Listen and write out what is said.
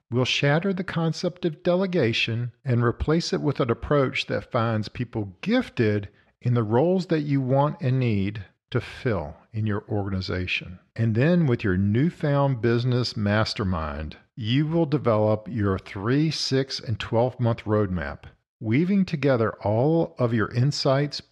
We'll shatter the concept of delegation and replace it with an approach that finds people gifted in the roles that you want and need to fill in your organization. And then, with your newfound business mastermind, you will develop your three, six, and 12 month roadmap, weaving together all of your insights,